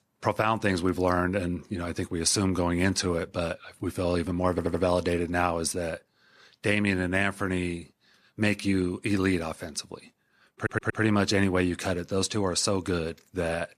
profound things we've learned, and you know, I think we assume going into it, but we feel even more validated now, is that Damian and Anfernee. Make you elite offensively, pretty much any way you cut it. Those two are so good that